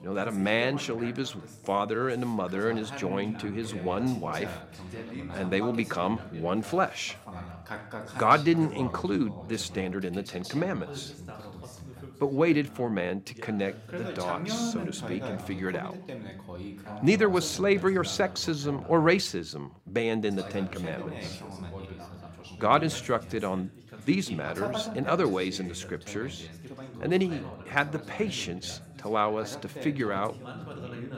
know, that a man shall leave his father and a mother and is joined to his one wife, and they will become one flesh. God didn't include this standard in the Ten Commandments. But waited for man to connect the dots, so to speak, and figure it out. Neither was slavery or sexism or racism banned in the Ten Commandments. God instructed on these matters in other ways in the scriptures, and then He had the patience to allow us to figure out